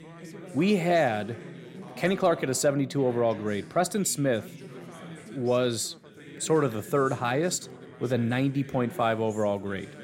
we had kenny clark at a 72 overall grade preston smith was sort of the third highest with a 90.5 overall grade.